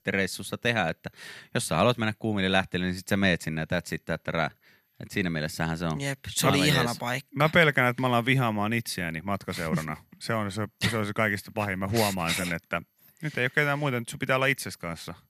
reissussa tehdään. Että jos sä haluat mennä kuumille lähteä, niin sitten sä meet sinne ja tät, tätsit Että siinä mielessähän se on. Jep, se oli maailis. ihana paikka. Mä pelkän, että mä ollaan vihaamaan itseäni matkaseurana. se on se, se on se kaikista pahin. Mä huomaan sen, että nyt ei ole ketään muuta, nyt sun pitää olla kanssa.